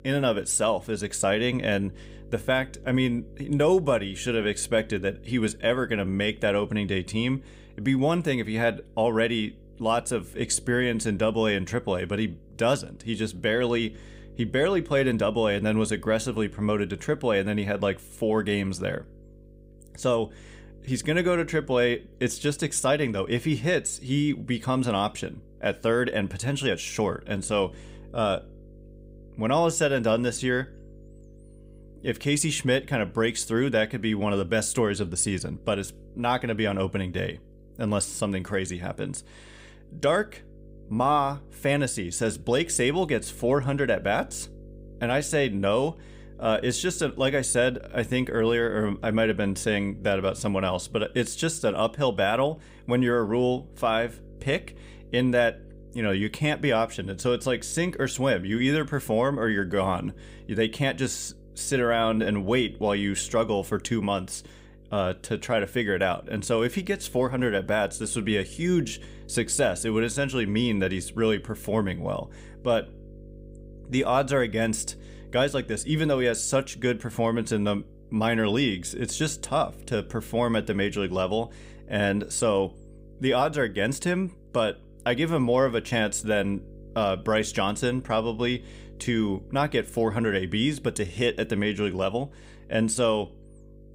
in and of itself is exciting. And the fact, I mean, nobody should have expected that he was ever going to make that opening day team. It'd be one thing if he had already lots of experience in double a AA and triple a, but he doesn't, he just barely, he barely played in double a and then was aggressively promoted to triple a. And then he had like four games there. So he's going to go to triple a. It's just exciting though. If he hits, he becomes an option at third and potentially at short. And so, uh, when all is said and done this year, if Casey Schmidt kind of breaks through, that could be one of the best stories of the season, but it's not going to be on opening day unless something crazy happens. Dark Ma Fantasy says Blake Sable gets 400 at bats. And I say no. Uh, it's just, a, like I said, I think earlier, or I might have been saying that about someone else, but it's just an uphill battle when you're a Rule 5 pick in that. You know, you can't be optioned. And so it's like sink or swim. You either perform or you're gone. They can't just sit around and wait while you struggle for two months uh, to try to figure it out. And so if he gets 400 at bats, this would be a huge success. It would essentially mean that he's really performing well. But the odds are against guys like this, even though he has such good performance in the minor leagues, it's just tough to perform at the major league level. And so the odds are against him, but I give him more of a chance than uh Bryce Johnson probably to not get 400 ABs but to hit at the major league level. And so